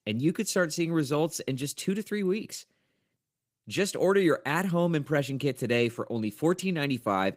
and you could start seeing results in just two to three weeks. Just order your at home impression kit today for only